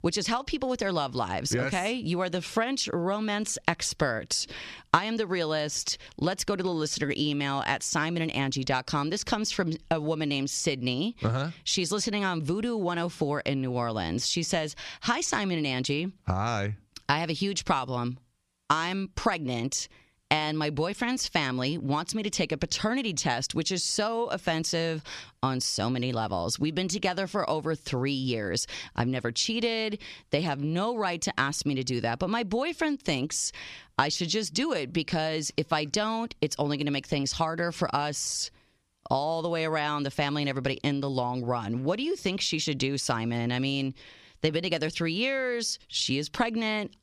which is help people with their love lives yes. okay you are the french romance expert i am the realist let's go to the listener email at simonandangie.com this comes from a woman named sydney uh-huh. she's listening on voodoo 104 in new orleans she says hi simon and angie hi i have a huge problem i'm pregnant and my boyfriend's family wants me to take a paternity test, which is so offensive on so many levels. We've been together for over three years. I've never cheated. They have no right to ask me to do that. But my boyfriend thinks I should just do it because if I don't, it's only going to make things harder for us all the way around the family and everybody in the long run. What do you think she should do, Simon? I mean, they've been together three years. She is pregnant.